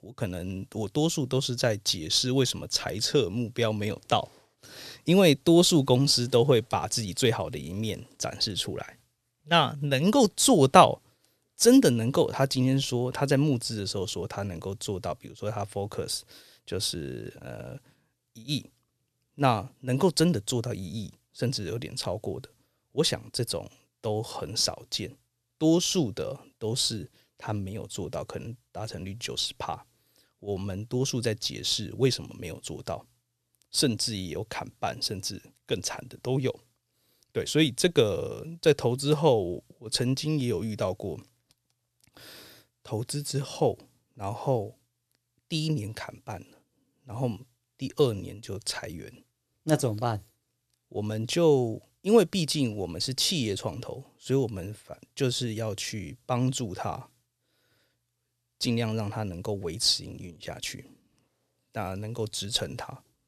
我可能我多数都是在解释为什么猜测目标没有到，因为多数公司都会把自己最好的一面展示出来。那能够做到，真的能够，他今天说他在募资的时候说他能够做到，比如说他 focus 就是呃一亿。那能够真的做到一亿，甚至有点超过的，我想这种都很少见，多数的都是他没有做到，可能达成率九十趴，我们多数在解释为什么没有做到，甚至也有砍半，甚至更惨的都有。对，所以这个在投资后，我曾经也有遇到过，投资之后，然后第一年砍半了，然后第二年就裁员。那怎么办？我们就因为毕竟我们是企业创投，所以我们反就是要去帮助他，尽量让他能够维持营运下去，啊，能够支撑他